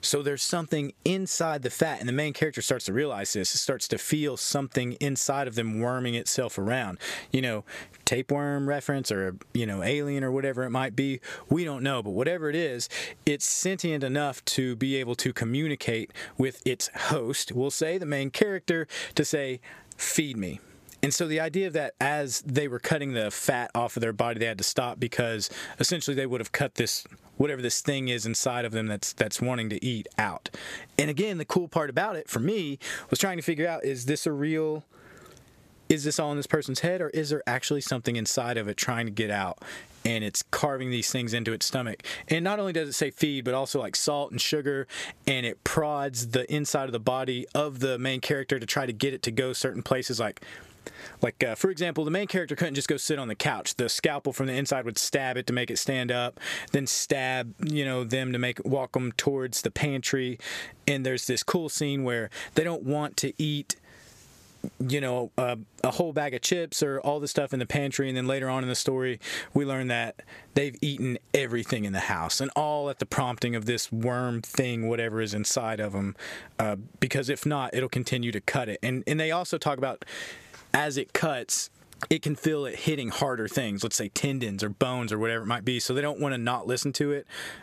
So there's something inside the fat, and the main character starts to realize this. It starts to feel something inside of them worming itself around, you know. Tapeworm reference, or you know, alien, or whatever it might be, we don't know. But whatever it is, it's sentient enough to be able to communicate with its host. We'll say the main character to say, "Feed me." And so the idea of that, as they were cutting the fat off of their body, they had to stop because essentially they would have cut this whatever this thing is inside of them that's that's wanting to eat out. And again, the cool part about it for me was trying to figure out: is this a real? Is this all in this person's head, or is there actually something inside of it trying to get out, and it's carving these things into its stomach? And not only does it say feed, but also like salt and sugar, and it prods the inside of the body of the main character to try to get it to go certain places. Like, like uh, for example, the main character couldn't just go sit on the couch. The scalpel from the inside would stab it to make it stand up, then stab you know them to make walk them towards the pantry. And there's this cool scene where they don't want to eat. You know, uh, a whole bag of chips or all the stuff in the pantry. And then later on in the story, we learn that they've eaten everything in the house and all at the prompting of this worm thing, whatever is inside of them. Uh, because if not, it'll continue to cut it. And, and they also talk about as it cuts, it can feel it hitting harder things, let's say tendons or bones or whatever it might be. So they don't want to not listen to it,